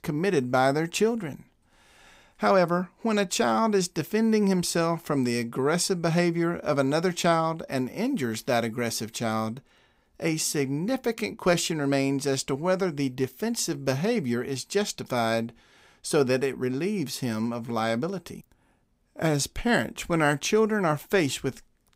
committed by their children. However, when a child is defending himself from the aggressive behavior of another child and injures that aggressive child, a significant question remains as to whether the defensive behavior is justified so that it relieves him of liability. As parents, when our children are faced with